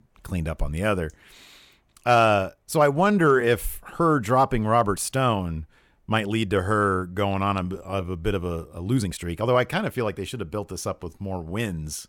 cleaned up on the other. Uh, so I wonder if her dropping Robert Stone might lead to her going on a, a bit of a, a losing streak. Although I kind of feel like they should have built this up with more wins.